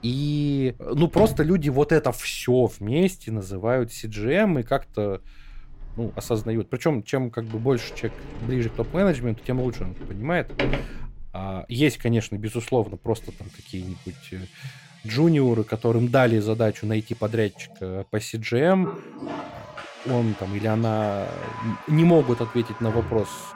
и, ну просто люди вот это все вместе называют CGM и как-то осознают. Причем, чем как бы больше человек ближе к топ-менеджменту, тем лучше он это понимает есть, конечно, безусловно, просто там какие-нибудь джуниоры, которым дали задачу найти подрядчика по CGM, он там или она не могут ответить на вопрос,